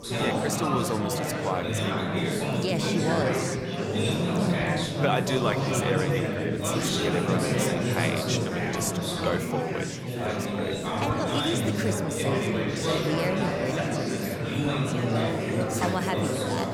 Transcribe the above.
Yeah, Crystal was almost as quiet as Eagle Woman. Yes, yeah, she was. Mm, oh, well. Yeah. But I do like this airing of grievances to get everyone on the same page and we could just go forward. It was great. And look, it is the Christmas season. So the airing of grievances has got to happen. So we're all, we're, exactly. I'm all happy with that.